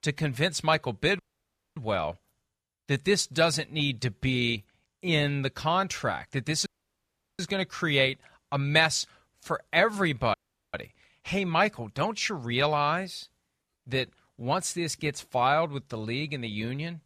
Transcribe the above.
to convince Michael Bidwell that this doesn't need to be in the contract, that this is going to create a mess for everybody. Hey, Michael, don't you realize that once this gets filed with the league and the union,